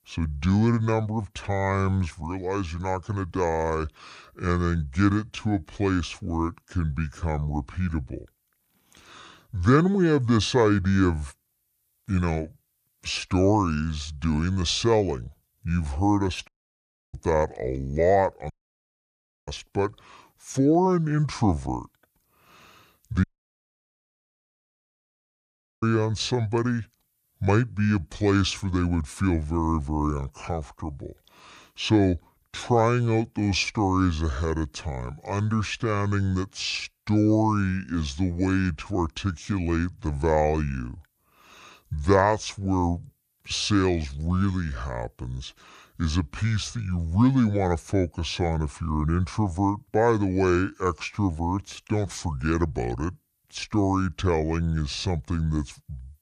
so do it a number of times realize you're not going to die and then get it to a place where it can become repeatable then we have this idea of you know stories doing the selling you've heard us talk about that a lot on broadcast but for an introvert the story on somebody might be a place where they would feel very very uncomfortable so trying out those stories ahead of time understanding that story is the way to articulate the value that's where Sales really happens is a piece that you really want to focus on if you're an introvert. By the way, extroverts don't forget about it. Storytelling is something that's